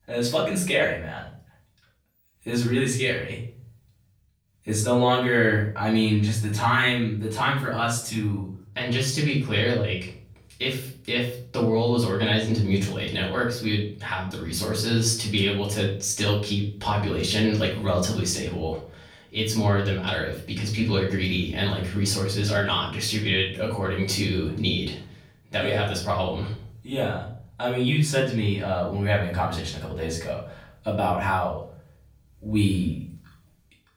It's fucking scary, man. It's really scary. It's no longer, I mean, just the time, the time for us to and just to be clear, like if if the world was organized into mutual aid networks, we would have the resources to be able to still keep population like relatively stable. It's more the matter of because people are greedy and like resources are not distributed according to need that yeah. we have this problem. Yeah i mean you said to me uh, when we were having a conversation a couple of days ago about how we